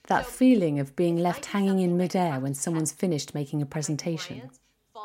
That feeling of being left hanging in midair when someone's finished making a presentation?